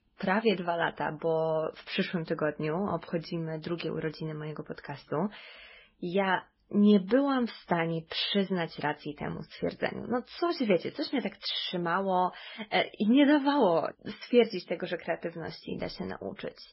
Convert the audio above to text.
Prawie dwa lata, bo w przyszłym tygodniu obchodzimy drugie urodziny mojego podcastu. Ja nie byłam w stanie przyznać racji temu stwierdzeniu. No, coś wiecie, coś mnie tak trzymało i nie dawało stwierdzić tego, że kreatywności da się nauczyć.